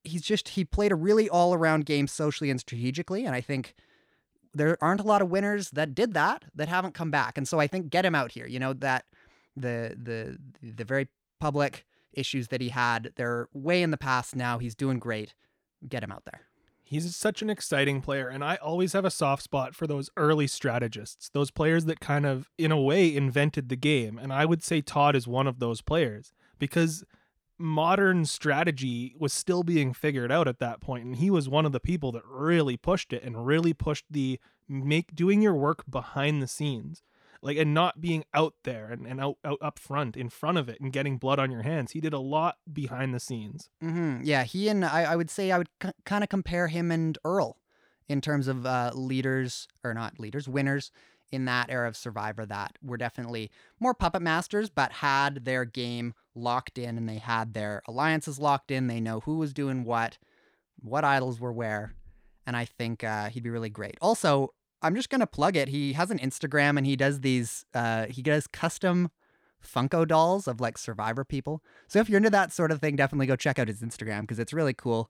he's just he played a really all-around game socially and strategically and i think there aren't a lot of winners that did that that haven't come back and so i think get him out here you know that the the the very public issues that he had they're way in the past now he's doing great get him out there he's such an exciting player and i always have a soft spot for those early strategists those players that kind of in a way invented the game and i would say todd is one of those players because modern strategy was still being figured out at that point and he was one of the people that really pushed it and really pushed the make doing your work behind the scenes like and not being out there and, and out, out up front in front of it and getting blood on your hands he did a lot behind the scenes mm-hmm. yeah he and I, I would say i would c- kind of compare him and earl in terms of uh, leaders or not leaders winners in that era of survivor that were definitely more puppet masters but had their game locked in and they had their alliances locked in they know who was doing what what idols were where and i think uh, he'd be really great also i'm just going to plug it he has an instagram and he does these uh he does custom funko dolls of like survivor people so if you're into that sort of thing definitely go check out his instagram because it's really cool